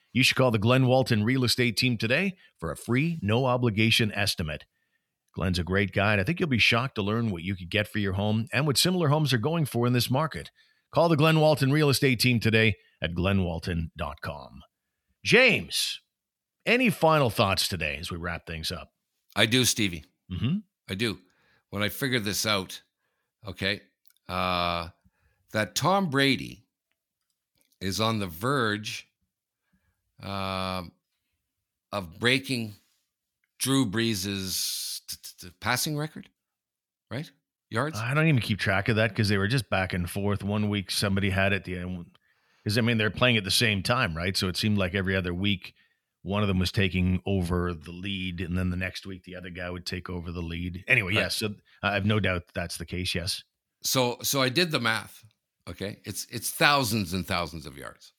you should call the Glen Walton Real Estate team today for a free, no-obligation estimate. Glenn's a great guy and I think you'll be shocked to learn what you could get for your home and what similar homes are going for in this market. Call the Glen Walton Real Estate team today at glenwalton.com. James, any final thoughts today as we wrap things up? i do stevie mhm i do when i figure this out okay uh that tom brady is on the verge um uh, of breaking drew breeze's t- t- t- passing record right yards i don't even keep track of that cuz they were just back and forth one week somebody had it the end. is i mean they're playing at the same time right so it seemed like every other week one of them was taking over the lead, and then the next week the other guy would take over the lead. anyway, yes, so I've no doubt that's the case, yes. so so I did the math, okay it's it's thousands and thousands of yards